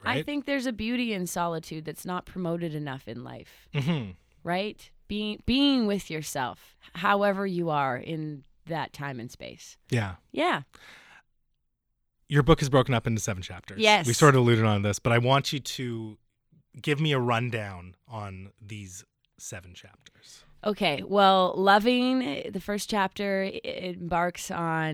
I think there's a beauty in solitude that's not promoted enough in life, mm-hmm. right? Being being with yourself, however you are in that time and space. Yeah. Yeah. Your book is broken up into seven chapters. Yes. We sort of alluded on this, but I want you to give me a rundown on these seven chapters. Okay. Well, loving the first chapter it embarks